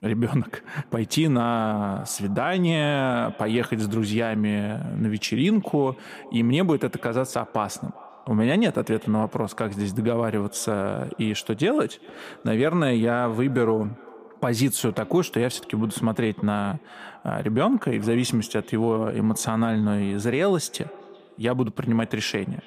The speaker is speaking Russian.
ребенок пойти на свидание, поехать с друзьями на вечеринку, и мне будет это казаться опасным. У меня нет ответа на вопрос, как здесь договариваться и что делать. Наверное, я выберу. Позицию такую, что я все-таки буду смотреть на ребенка, и в зависимости от его эмоциональной зрелости, я буду принимать решение.